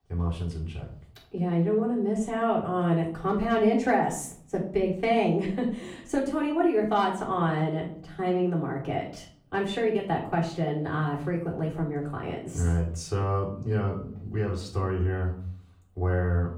emotions in check yeah you don't want to miss out on compound interest it's a big thing so tony what are your thoughts on timing the market i'm sure you get that question uh, frequently from your clients All right so you know we have a story here where